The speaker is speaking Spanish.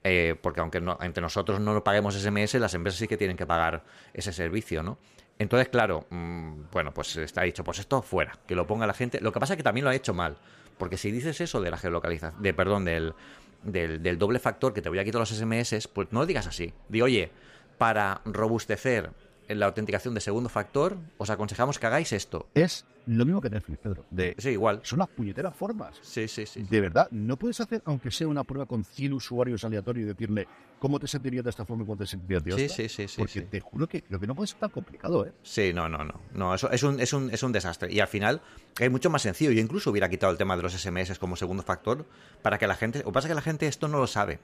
Eh, porque aunque no, entre nosotros no lo paguemos SMS, las empresas sí que tienen que pagar ese servicio, ¿no? Entonces, claro, mmm, bueno, pues está dicho, pues esto fuera. Que lo ponga la gente. Lo que pasa es que también lo ha hecho mal. Porque si dices eso de la geolocalización, de, perdón, del, del, del doble factor, que te voy a quitar los SMS, pues no lo digas así. Di, oye, para robustecer la autenticación de segundo factor, os aconsejamos que hagáis esto. Es... Lo mismo que tenés, Pedro. De, sí, igual. Son las puñeteras formas. Sí, sí, sí, sí. De verdad, no puedes hacer, aunque sea una prueba con 100 usuarios aleatorios, y decirle cómo te sentirías de esta forma y cuánto te sentirías de otra, sí, sí, sí, sí, Porque sí. te juro que lo que no puede ser tan complicado, eh. Sí, no, no, no. No, eso es un es un, es un desastre. Y al final, hay mucho más sencillo. Yo incluso hubiera quitado el tema de los SMS como segundo factor para que la gente. Lo que pasa es que la gente esto no lo sabe.